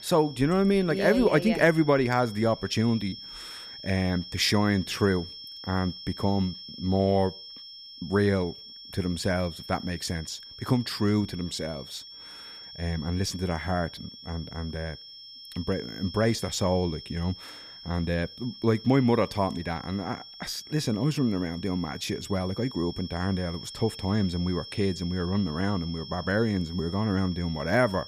so do you know what i mean like every, yeah, i think yeah. everybody has the opportunity um to shine through and become more real to themselves if that makes sense become true to themselves um and listen to their heart and and and uh, embrace their soul like you know and, uh, like, my mother taught me that. And I, I, listen, I was running around doing mad shit as well. Like, I grew up in Darndale. It was tough times, and we were kids, and we were running around, and we were barbarians, and we were going around doing whatever.